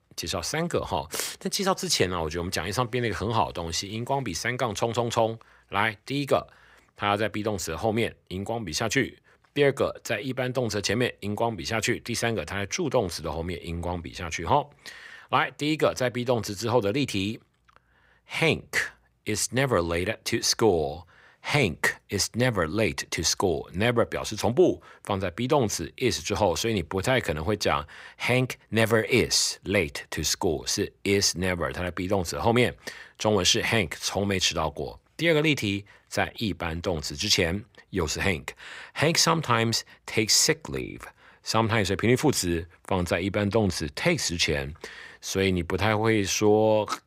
介绍三个哈。在介绍之前呢，我觉得我们讲义上编了一个很好的东西，荧光笔三杠冲冲冲！来，第一个，它要在 be 动词后面，荧光笔下去；第二个，在一般动词前面，荧光笔下去；第三个，它在助动词的后面，荧光笔下去，哈。来,第一个在 b 动词之后的例题。Hank is never late to school. Hank is never late to school. Never 表示重步,放在 b 动词 is 之后, Hank never is late to school, 是 is Hank sometimes takes sick leave. Sometimes 是频率副词, so,